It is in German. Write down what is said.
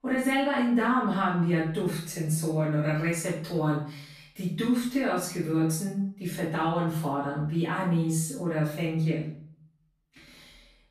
Oder selber im Darm haben wir Duftsensoren oder Rezeptoren, die Dufte aus Gewürzen, die verdauen fordern, wie Anis oder Fenchel.